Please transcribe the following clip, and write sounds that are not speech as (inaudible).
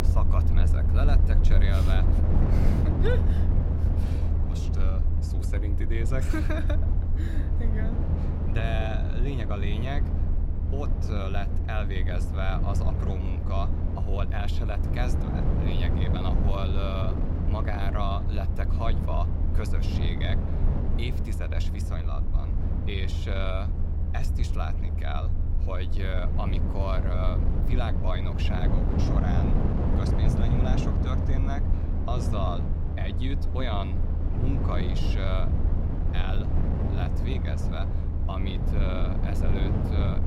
szakadt mezek le cserélve. (laughs) Most uh, szó szerint idézek. Igen. De lényeg a lényeg, ott lett elvégezve az apró munka, ahol el se lett kezdve lényegében, ahol magára lettek hagyva közösségek évtizedes viszonylatban. És ezt is látni kell, hogy amikor világbajnokságok során közpénzlenyúlások történnek, azzal együtt olyan munka is el lett végezve, amit ezelőtt